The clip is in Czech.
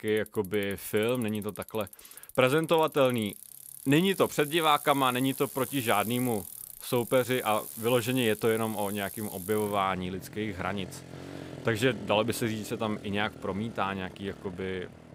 jakoby, film, není to takhle prezentovatelný. Není to před divákama, není to proti žádnému soupeři a vyloženě je to jenom o nějakém objevování lidských hranic. Takže dalo by se říct, že se tam i nějak promítá nějaký jakoby,